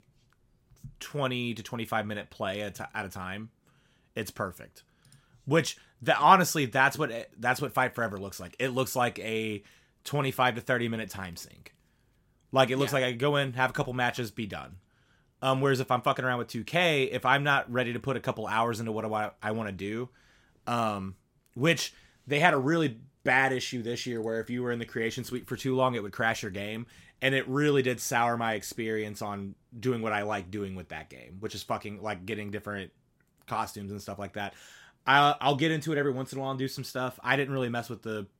twenty to twenty five minute play at a time, it's perfect. Which that honestly, that's what it, that's what Fight Forever looks like. It looks like a twenty five to thirty minute time sink. Like it looks yeah. like I could go in, have a couple matches, be done. Um, Whereas if I'm fucking around with two K, if I'm not ready to put a couple hours into what I I want to do. um, which they had a really bad issue this year where if you were in the creation suite for too long, it would crash your game. And it really did sour my experience on doing what I like doing with that game, which is fucking like getting different costumes and stuff like that. I'll, I'll get into it every once in a while and do some stuff. I didn't really mess with the